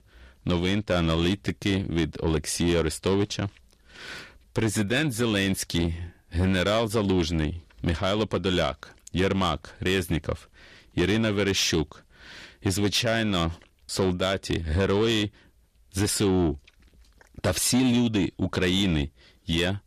новин та аналітики від Олексія Арестовича. Президент Зеленський, генерал Залужний, Михайло Подоляк, Єрмак Рєзніков, Ірина Верещук. І, звичайно, солдаті, герої ЗСУ та всі люди України є